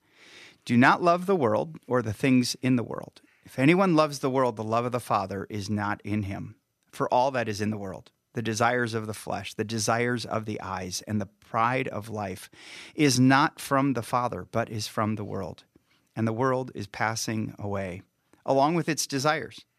Do not love the world or the things in the world. If anyone loves the world, the love of the Father is not in him. For all that is in the world, the desires of the flesh, the desires of the eyes, and the pride of life, is not from the Father, but is from the world. And the world is passing away, along with its desires.